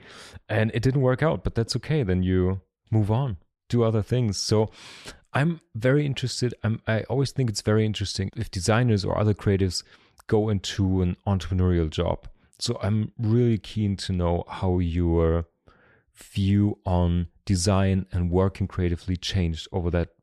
and it didn't work out but that's okay then you move on do other things so i'm very interested I'm, i always think it's very interesting if designers or other creatives go into an entrepreneurial job so i'm really keen to know how your view on Design and working creatively changed over that